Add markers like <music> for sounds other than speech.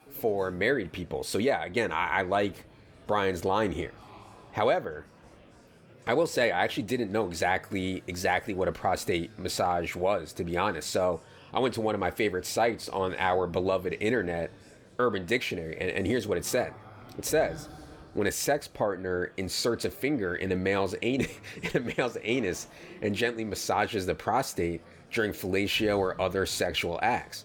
for married people so yeah again I, I like brian's line here however i will say i actually didn't know exactly exactly what a prostate massage was to be honest so i went to one of my favorite sites on our beloved internet urban dictionary and, and here's what it said it says when a sex partner inserts a finger in a male's anus, <laughs> in a male's anus and gently massages the prostate during fellatio or other sexual acts,